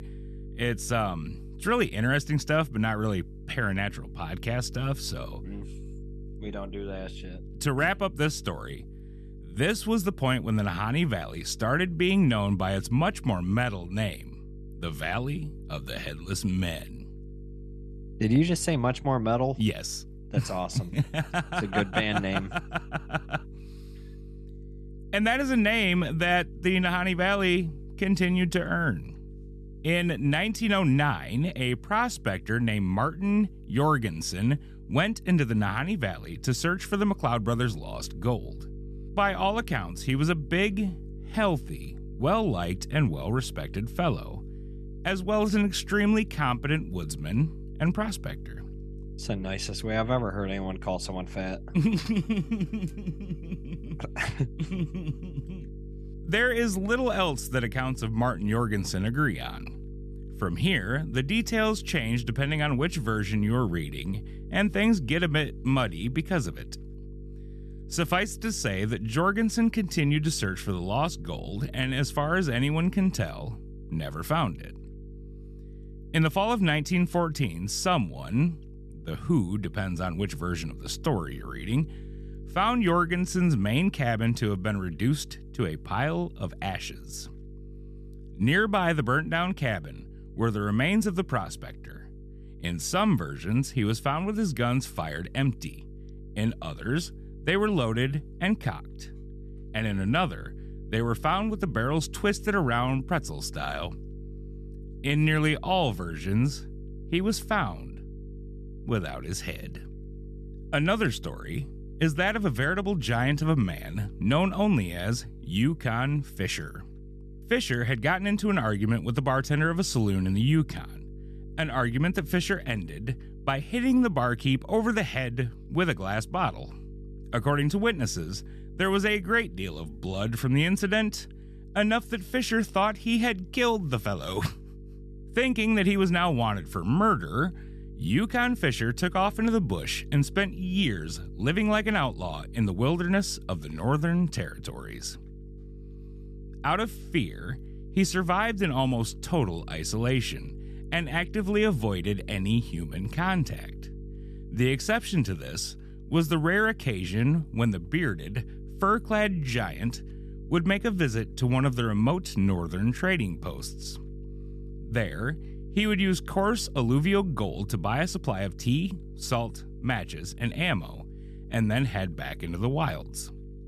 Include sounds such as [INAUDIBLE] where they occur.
It's um it's really interesting stuff, but not really paranormal podcast stuff. So. Mm-hmm. We don't do that shit. To wrap up this story, this was the point when the Nahanni Valley started being known by its much more metal name, the Valley of the Headless Men. Did you just say much more metal? Yes. That's awesome. [LAUGHS] it's a good band name. [LAUGHS] and that is a name that the Nahanni Valley continued to earn. In 1909, a prospector named Martin Jorgensen. Went into the Nahanni Valley to search for the McLeod brothers' lost gold. By all accounts, he was a big, healthy, well liked, and well respected fellow, as well as an extremely competent woodsman and prospector. It's the nicest way I've ever heard anyone call someone fat. [LAUGHS] [LAUGHS] [LAUGHS] there is little else that accounts of Martin Jorgensen agree on. From here, the details change depending on which version you are reading, and things get a bit muddy because of it. Suffice to say that Jorgensen continued to search for the lost gold, and as far as anyone can tell, never found it. In the fall of 1914, someone, the who depends on which version of the story you're reading, found Jorgensen's main cabin to have been reduced to a pile of ashes. Nearby the burnt down cabin, were the remains of the prospector. In some versions, he was found with his guns fired empty. In others, they were loaded and cocked. And in another, they were found with the barrels twisted around pretzel style. In nearly all versions, he was found without his head. Another story is that of a veritable giant of a man known only as Yukon Fisher. Fisher had gotten into an argument with the bartender of a saloon in the Yukon, an argument that Fisher ended by hitting the barkeep over the head with a glass bottle. According to witnesses, there was a great deal of blood from the incident, enough that Fisher thought he had killed the fellow. [LAUGHS] Thinking that he was now wanted for murder, Yukon Fisher took off into the bush and spent years living like an outlaw in the wilderness of the Northern Territories. Out of fear, he survived in almost total isolation and actively avoided any human contact. The exception to this was the rare occasion when the bearded, fur clad giant would make a visit to one of the remote northern trading posts. There, he would use coarse alluvial gold to buy a supply of tea, salt, matches, and ammo, and then head back into the wilds.